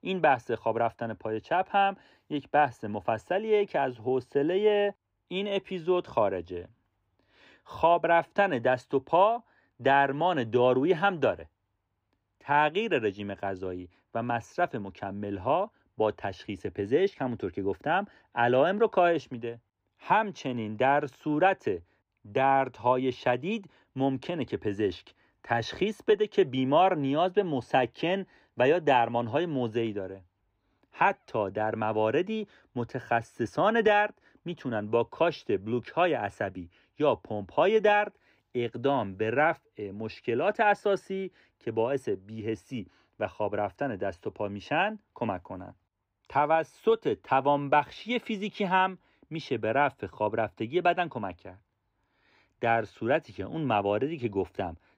این بحث خواب رفتن پای چپ هم یک بحث مفصلیه که از حوصله این اپیزود خارجه. خواب رفتن دست و پا درمان دارویی هم داره. تغییر رژیم غذایی و مصرف مکملها با تشخیص پزشک همونطور که گفتم علائم رو کاهش میده همچنین در صورت دردهای شدید ممکنه که پزشک تشخیص بده که بیمار نیاز به مسکن و یا درمانهای موضعی داره حتی در مواردی متخصصان درد میتونن با کاشت بلوک های عصبی یا پمپ های درد اقدام به رفع مشکلات اساسی که باعث بیهسی و خواب رفتن دست و پا میشن کمک کنند. توسط توانبخشی فیزیکی هم میشه به رفع خواب رفتگی بدن کمک کرد در صورتی که اون مواردی که گفتم